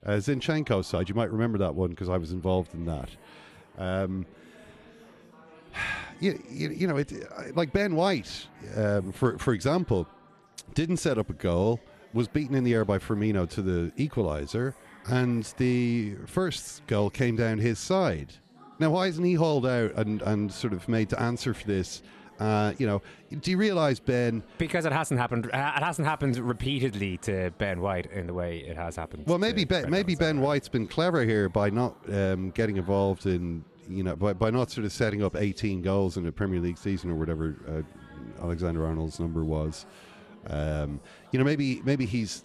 Zinchenko's side, you might remember that one because I was involved in that. Um, you, you, you know, it, like Ben White, um, for, for example, didn't set up a goal, was beaten in the air by Firmino to the equaliser, and the first goal came down his side. Now, why isn't he hauled out and, and sort of made to answer for this? Uh, you know, do you realise, Ben? Because it hasn't happened. It hasn't happened repeatedly to Ben White in the way it has happened. Well, maybe ben, maybe Ben Center. White's been clever here by not um, getting involved in you know by by not sort of setting up eighteen goals in a Premier League season or whatever uh, Alexander Arnold's number was. Um, you know, maybe, maybe